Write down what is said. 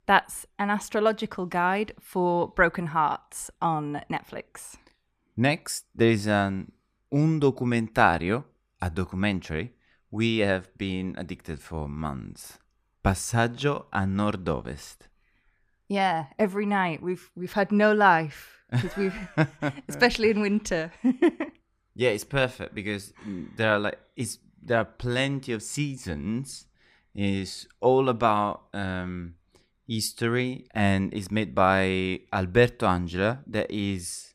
That's an astrological guide for broken hearts on Netflix. Next, there's an un documentario, a documentary we have been addicted for months. Passaggio a nord-ovest. Yeah, every night we we've, we've had no life we've, especially in winter. yeah, it's perfect because there are like it's, there are plenty of seasons It's all about um, History and is made by Alberto Angela, that is